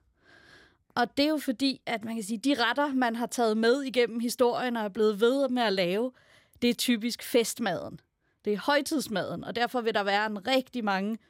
Og det er jo fordi at man kan sige at de retter man har taget med igennem historien og er blevet ved med at lave, det er typisk festmaden. Det er højtidsmaden og derfor vil der være en rigtig mange